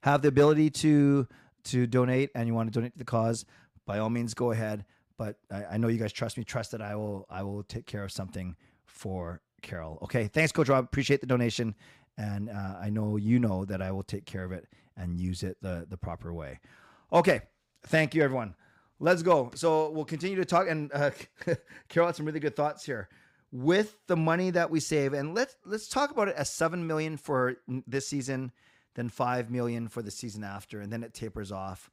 have the ability to to donate and you want to donate to the cause by all means go ahead but i, I know you guys trust me trust that i will i will take care of something for carol okay thanks coach rob appreciate the donation and uh, i know you know that i will take care of it and use it the, the proper way okay thank you everyone Let's go. So we'll continue to talk. And uh, Carol had some really good thoughts here. With the money that we save, and let's let's talk about it as seven million for this season, then five million for the season after, and then it tapers off